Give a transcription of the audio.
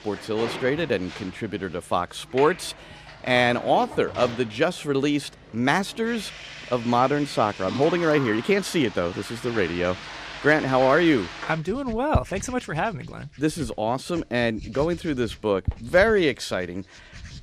Illustrated and contributor to Fox Sports and author of the just released Masters of Modern Soccer. I'm holding it right here. You can't see it, though. This is the radio. Grant, how are you? I'm doing well. Thanks so much for having me, Glenn. This is awesome. And going through this book, very exciting.